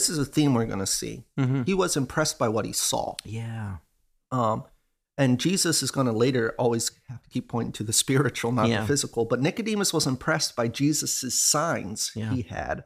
is a theme we're going to see. Mm-hmm. He was impressed by what he saw. Yeah. Um, and Jesus is going to later always have to keep pointing to the spiritual, not yeah. the physical. But Nicodemus was impressed by Jesus's signs yeah. he had